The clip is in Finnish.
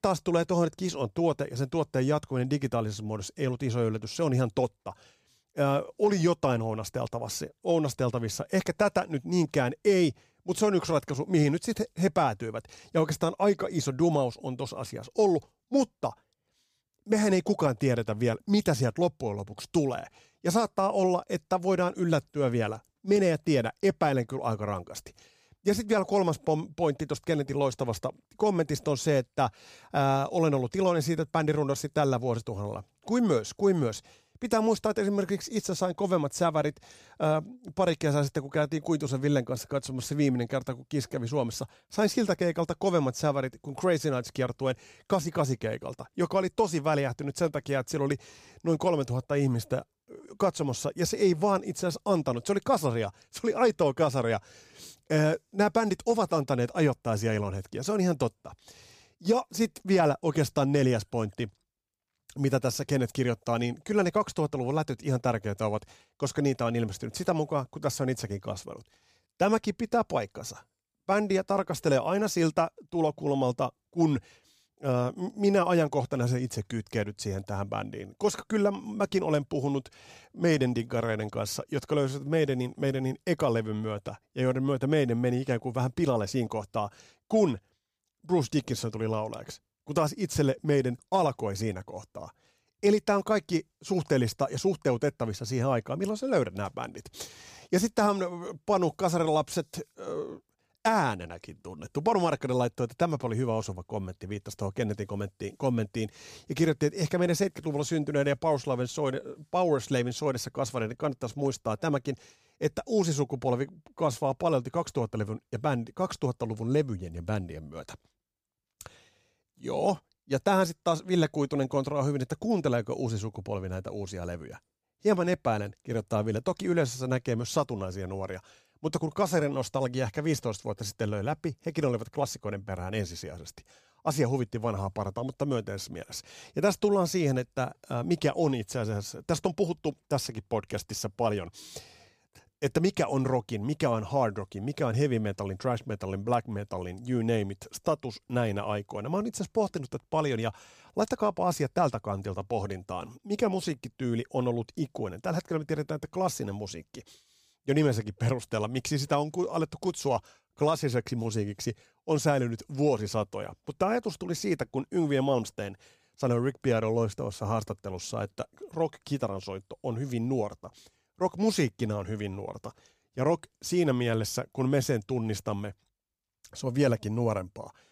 taas tulee tuohon, että ison tuote ja sen tuotteen jatkuinen digitaalisessa muodossa ei ollut iso yllätys, se on ihan totta. Öö, oli jotain onnasteltavissa. Ehkä tätä nyt niinkään ei, mutta se on yksi ratkaisu, mihin nyt sitten he päätyivät. Ja oikeastaan aika iso dumaus on tuossa asiassa ollut. Mutta mehän ei kukaan tiedetä vielä, mitä sieltä loppujen lopuksi tulee. Ja saattaa olla, että voidaan yllättyä vielä. Mene ja tiedä, epäilen kyllä aika rankasti. Ja sitten vielä kolmas pom- pointti tuosta Kennetin loistavasta kommentista on se, että ää, olen ollut iloinen siitä, että bändi tällä vuosituhannella. Kuin myös, kuin myös. Pitää muistaa, että esimerkiksi itse sain kovemmat sävärit äh, pari kesää sitten, kun käytiin Kuitusen Villen kanssa katsomassa se viimeinen kerta, kun kiskävi Suomessa. Sain siltä keikalta kovemmat sävärit kuin Crazy Nights kiertuen 88 keikalta, joka oli tosi väliähtynyt sen takia, että siellä oli noin 3000 ihmistä katsomassa, ja se ei vaan itse asiassa antanut. Se oli kasaria. Se oli aitoa kasaria. Äh, nämä bändit ovat antaneet ajoittaisia hetkiä, Se on ihan totta. Ja sitten vielä oikeastaan neljäs pointti mitä tässä kenet kirjoittaa, niin kyllä ne 2000-luvun lätyt ihan tärkeitä ovat, koska niitä on ilmestynyt sitä mukaan, kun tässä on itsekin kasvanut. Tämäkin pitää paikkansa. Bändiä tarkastelee aina siltä tulokulmalta, kun äh, minä ajankohtana se itse kytkeydyt siihen tähän bändiin. Koska kyllä mäkin olen puhunut meidän diggareiden kanssa, jotka löysivät meidän ekan levyn myötä, ja joiden myötä meidän meni ikään kuin vähän pilalle siinä kohtaa, kun Bruce Dickinson tuli laulajaksi mutta taas itselle meidän alkoi siinä kohtaa. Eli tämä on kaikki suhteellista ja suhteutettavissa siihen aikaan, milloin se löydät nämä bändit. Ja sitten tähän Panu Kasaren lapset äänenäkin tunnettu. Panu Markkinen laittoi, että tämä oli hyvä osuva kommentti, viittasi tuohon Kennetin kommenttiin, kommenttiin. Ja kirjoitti, että ehkä meidän 70-luvulla syntyneiden ja Powerslavin soide, soide, soidessa kasvaneiden kannattaisi muistaa tämäkin, että uusi sukupolvi kasvaa paljon 2000-luvun, 2000-luvun levyjen ja bändien myötä. Joo. Ja tähän sitten taas Ville Kuitunen kontrolloi hyvin, että kuunteleeko uusi sukupolvi näitä uusia levyjä. Hieman epäilen, kirjoittaa Ville. Toki yleensä se näkee myös satunnaisia nuoria. Mutta kun kaserin nostalgia ehkä 15 vuotta sitten löi läpi, hekin olivat klassikoiden perään ensisijaisesti. Asia huvitti vanhaa partaa, mutta myönteisessä mielessä. Ja tässä tullaan siihen, että mikä on itse asiassa, tästä on puhuttu tässäkin podcastissa paljon, että mikä on rockin, mikä on hard rockin, mikä on heavy metalin, trash metalin, black metalin, you name it, status näinä aikoina. Mä oon itse asiassa pohtinut tätä paljon ja laittakaapa asia tältä kantilta pohdintaan. Mikä musiikkityyli on ollut ikuinen? Tällä hetkellä me tiedetään, että klassinen musiikki, jo nimensäkin perusteella, miksi sitä on alettu kutsua klassiseksi musiikiksi, on säilynyt vuosisatoja. Mutta tämä ajatus tuli siitä, kun Yngwie Malmsteen sanoi Rick Piedon loistavassa haastattelussa, että rock-kitaransoitto on hyvin nuorta rock musiikkina on hyvin nuorta. Ja rock siinä mielessä, kun me sen tunnistamme, se on vieläkin nuorempaa.